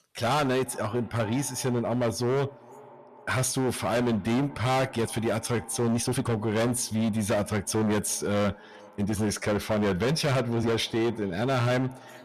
klar, ne, jetzt auch in Paris ist ja nun auch mal so, hast du vor allem in dem Park jetzt für die Attraktion nicht so viel Konkurrenz wie diese Attraktion jetzt. Äh, in Disney's California Adventure hat, wo sie ja steht in Anaheim,